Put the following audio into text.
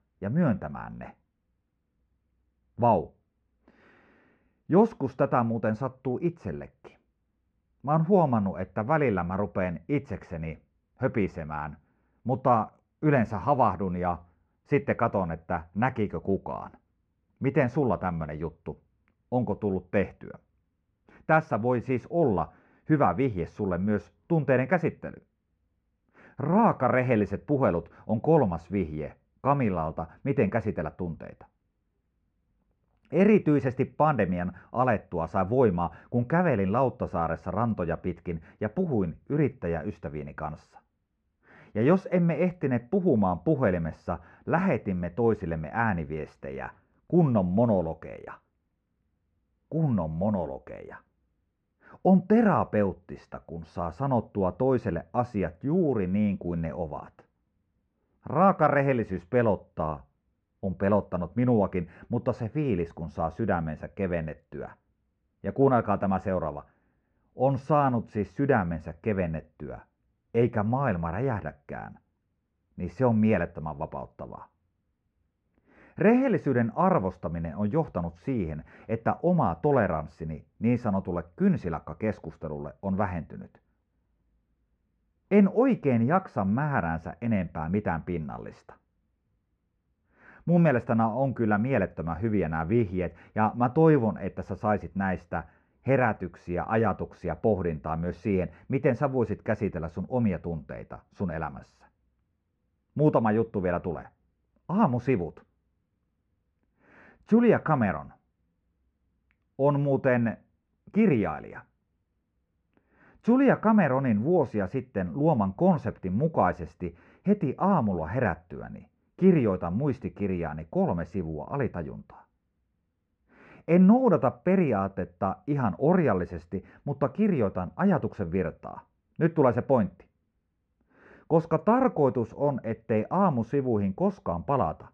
ja myöntämään ne. Vau, Joskus tätä muuten sattuu itsellekin. Mä oon huomannut, että välillä mä rupeen itsekseni höpisemään, mutta yleensä havahdun ja sitten katon, että näkikö kukaan. Miten sulla tämmönen juttu? Onko tullut tehtyä? Tässä voi siis olla hyvä vihje sulle myös tunteiden käsittely. Raakarehelliset puhelut on kolmas vihje Kamilalta, miten käsitellä tunteita. Erityisesti pandemian alettua sai voimaa, kun kävelin Lauttasaaressa rantoja pitkin ja puhuin yrittäjäystäviini kanssa. Ja jos emme ehtineet puhumaan puhelimessa, lähetimme toisillemme ääniviestejä, kunnon monologeja. Kunnon monologeja. On terapeuttista, kun saa sanottua toiselle asiat juuri niin kuin ne ovat. Raaka rehellisyys pelottaa, on pelottanut minuakin, mutta se fiilis, kun saa sydämensä kevennettyä. Ja kuunnelkaa tämä seuraava. On saanut siis sydämensä kevennettyä, eikä maailma räjähdäkään. Niin se on mielettömän vapauttavaa. Rehellisyyden arvostaminen on johtanut siihen, että oma toleranssini niin sanotulle kynsilakkakeskustelulle on vähentynyt. En oikein jaksa määräänsä enempää mitään pinnallista. Mun mielestä nämä on kyllä mielettömän hyviä nämä vihjeet ja mä toivon, että sä saisit näistä herätyksiä, ajatuksia, pohdintaa myös siihen, miten sä voisit käsitellä sun omia tunteita sun elämässä. Muutama juttu vielä tulee. Aamusivut. Julia Cameron on muuten kirjailija. Julia Cameronin vuosia sitten luoman konseptin mukaisesti heti aamulla herättyäni, Kirjoitan muistikirjaani kolme sivua alitajuntaa. En noudata periaatetta ihan orjallisesti, mutta kirjoitan ajatuksen virtaa. Nyt tulee se pointti. Koska tarkoitus on, ettei aamusivuihin koskaan palata,